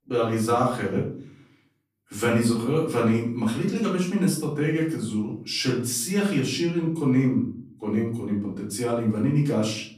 באריזה אחרת. ואני זוכר, ואני מחליט לגבש מין אסטרטגיה כזו של שיח ישיר עם קונים, קונים, קונים פוטנציאליים, ואני ניגש,